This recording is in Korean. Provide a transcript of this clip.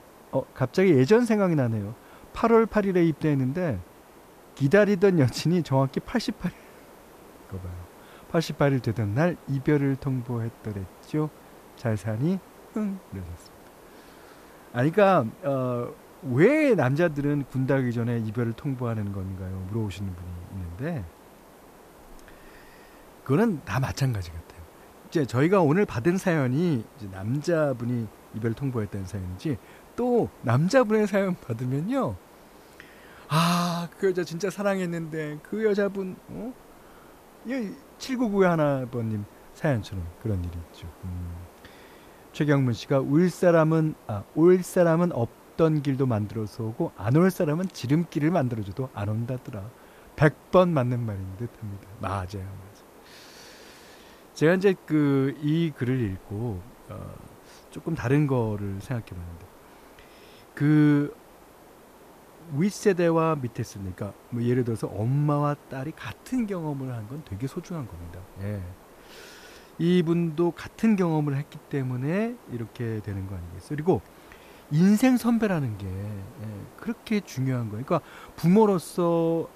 어, 갑자기 예전 생각이 나네요. 8월 8일에 입대했는데, 기다리던 여친이 정확히 (88일) 거 봐요 (88일) 되던 날 이별을 통보했더랬죠 잘 사니 흥 응. 이러셨습니다 아니 그니까 어~ 왜 남자들은 군대 가기 전에 이별을 통보하는 건가요 물어보시는 분이 있는데 그거는 다 마찬가지 같아요 이제 저희가 오늘 받은 사연이 이제 남자분이 이별을 통보했다는 사연이지 또 남자분의 사연 받으면요. 아, 그 여자 진짜 사랑했는데, 그 여자분, 이 어? 799의 하나번님 사연처럼 그런 일이 있죠. 음. 최경문 씨가, 올 사람은, 아, 올 사람은 없던 길도 만들어서 오고, 안올 사람은 지름길을 만들어줘도 안 온다더라. 100번 맞는 말인 듯 합니다. 맞아요, 맞아요. 제가 이제 그이 글을 읽고, 어, 조금 다른 거를 생각해 봤는데, 그, 윗세대와 밑에 있으니까 뭐 예를 들어서 엄마와 딸이 같은 경험을 한건 되게 소중한 겁니다. 예. 이분도 같은 경험을 했기 때문에 이렇게 되는 거 아니겠어요. 그리고 인생 선배라는 게 그렇게 중요한 거예요. 그러니까 부모로서